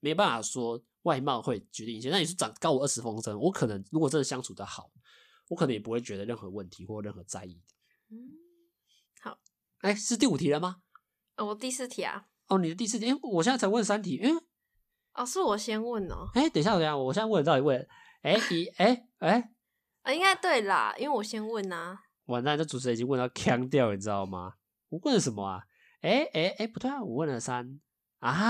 没办法说外貌会决定一些。那你说长高我二十公分，我可能如果真的相处的好，我可能也不会觉得任何问题或任何在意嗯，好，哎、欸，是第五题了吗？我第四题啊！哦，你的第四题，哎、欸，我现在才问三题，嗯，哦，是我先问哦、喔。哎、欸，等一下，等一下，我现在问到底问？哎、欸，一，哎、欸，哎，啊，应该对啦，因为我先问呐、啊。完蛋，这主持人已经问到腔掉，你知道吗？我问了什么啊？哎、欸，哎、欸，哎、欸，不对、啊，我问了三啊